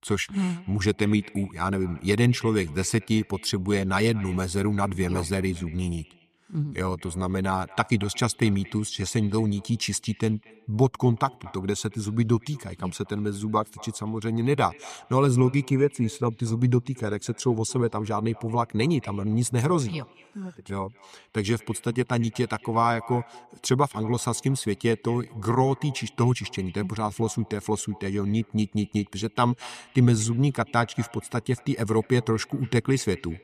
Což uh-huh. můžete mít u, já nevím, jeden člověk z deseti potřebuje na jednu mezeru, na dvě jo. mezery zubní nit. Uh-huh. To znamená, taky dost častý mýtus, že se jim čistí ten bod kontaktu, to, kde se ty zuby dotýkají, kam se ten mezuzubák zubák samozřejmě nedá. No ale z logiky věcí, když se tam ty zuby dotýkají, tak se třeba o sebe, tam žádný povlak není, tam nic nehrozí. Jo. Tak, jo. Takže v podstatě ta nitě je taková, jako třeba v anglosaském světě to groty či, toho čištění, to je pořád flosujte, flosujte, jo, nit, nit, nit, nit, protože tam ty mezzubní katáčky v podstatě v té Evropě trošku utekly světu.